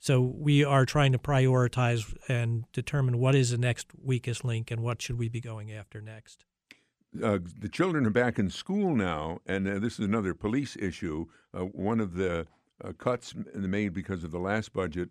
So we are trying to prioritize and determine what is the next weakest link and what should we be going after next. Uh, the children are back in school now, and uh, this is another police issue. Uh, one of the uh, cuts made because of the last budget